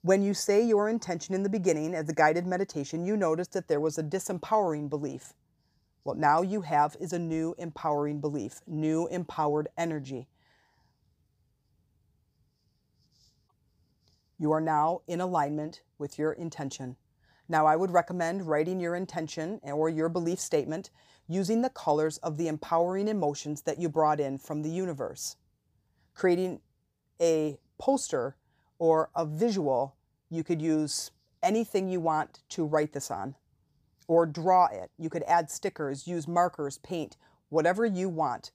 when you say your intention in the beginning as a guided meditation you notice that there was a disempowering belief what now you have is a new empowering belief new empowered energy you are now in alignment with your intention now i would recommend writing your intention or your belief statement Using the colors of the empowering emotions that you brought in from the universe. Creating a poster or a visual, you could use anything you want to write this on or draw it. You could add stickers, use markers, paint, whatever you want